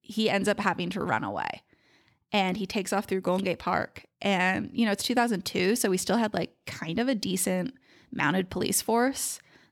he ends up having to run away and he takes off through golden gate park and you know it's 2002 so we still had like kind of a decent mounted police force